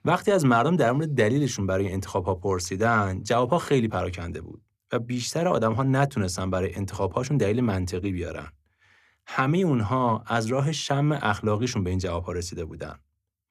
وقتی از مردم در مورد دلیلشون برای انتخاب ها پرسیدن جواب ها خیلی پراکنده بود و بیشتر آدم ها نتونستن برای انتخاب هاشون دلیل منطقی بیارن همه اونها از راه شم اخلاقیشون به این جواب ها رسیده بودن